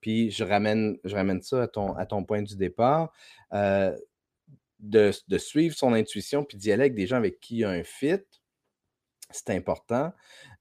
puis je ramène, je ramène ça à ton à ton point du départ, euh, de, de suivre son intuition puis d'y aller avec des gens avec qui il y a un fit. C'est important.